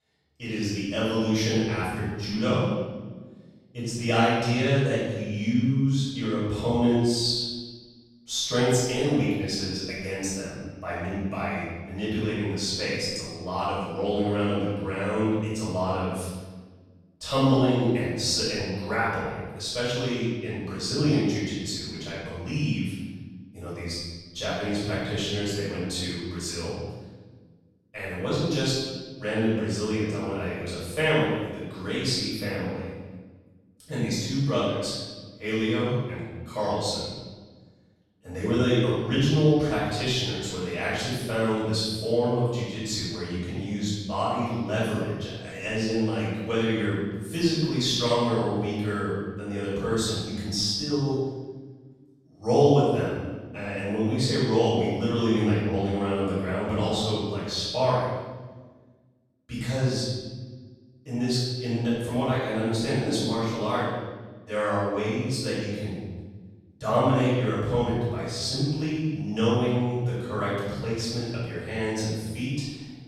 it is the evolution after judo. It's the idea that you use your opponent's strengths and weaknesses against them by, min- by manipulating the space it's a lot of rolling around on the ground it's a lot of tumbling and, and grappling especially in brazilian jiu-jitsu which i believe you know these japanese practitioners they went to brazil and it wasn't just random brazilians I, I, it was a family the gracie family and these two brothers helio and carlson and they were the original practitioners, where they actually found this form of jujitsu, where you can use body leverage, as in like whether you're physically stronger or weaker than the other person, you can still roll with them. And when we say roll, we literally mean like rolling around on the ground, but also like sparring, because in this, in uh, from what I can understand, in this martial art, there are ways that you can. Dominate your opponent by simply knowing the correct placement of your hands and feet